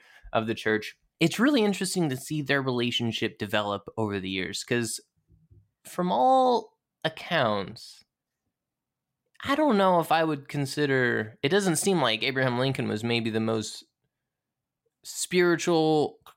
of the church. It's really interesting to see their relationship develop over the years, because from all accounts, I don't know if I would consider. It doesn't seem like Abraham Lincoln was maybe the most spiritual